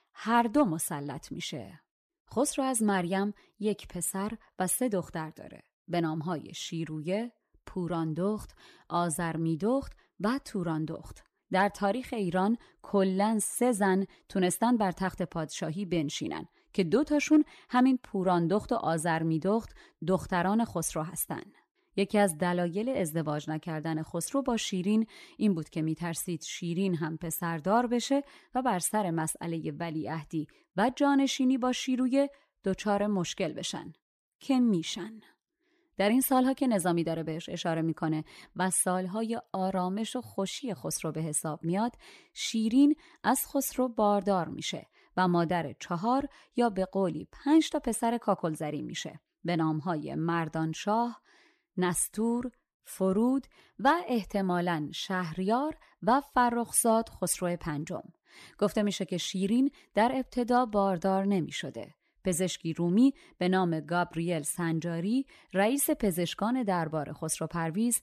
هر دو مسلط میشه. خسرو از مریم یک پسر و سه دختر داره به نامهای شیرویه، پوراندخت، آزرمیدخت و توراندخت در تاریخ ایران کلا سه زن تونستن بر تخت پادشاهی بنشینن که دو تاشون همین پوراندخت و آزرمیدخت دختران خسرو هستن یکی از دلایل ازدواج نکردن خسرو با شیرین این بود که میترسید شیرین هم پسردار بشه و بر سر مسئله ولی اهدی و جانشینی با شیروی دوچار مشکل بشن که میشن در این سالها که نظامی داره بهش اشاره میکنه و سالهای آرامش و خوشی خسرو به حساب میاد شیرین از خسرو باردار میشه و مادر چهار یا به قولی پنج تا پسر کاکلزری میشه به نامهای مردان شاه، نستور، فرود و احتمالا شهریار و فرخزاد خسرو پنجم گفته میشه که شیرین در ابتدا باردار نمی شده پزشکی رومی به نام گابریل سنجاری رئیس پزشکان دربار خسرو پرویز